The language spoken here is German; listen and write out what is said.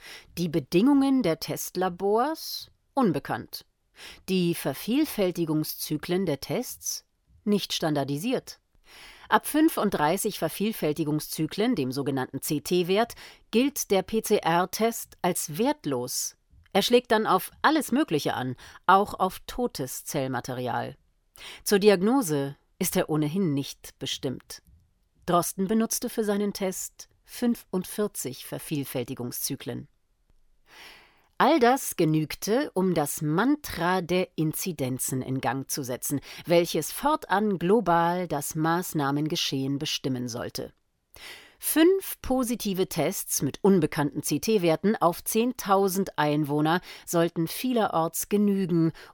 Die Bedingungen der Testlabors? Unbekannt. Die Vervielfältigungszyklen der Tests? Nicht standardisiert. Ab 35 Vervielfältigungszyklen, dem sogenannten CT-Wert, gilt der PCR-Test als wertlos. Er schlägt dann auf alles Mögliche an, auch auf totes Zellmaterial. Zur Diagnose ist er ohnehin nicht bestimmt. Drosten benutzte für seinen Test. 45 Vervielfältigungszyklen. All das genügte, um das Mantra der Inzidenzen in Gang zu setzen, welches fortan global das Maßnahmengeschehen bestimmen sollte. Fünf positive Tests mit unbekannten CT-Werten auf 10.000 Einwohner sollten vielerorts genügen,